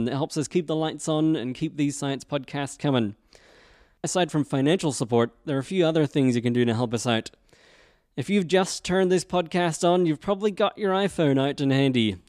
that helps us keep the lights on and keep these science podcasts coming Aside from financial support, there are a few other things you can do to help us out. If you've just turned this podcast on, you've probably got your iPhone out and handy.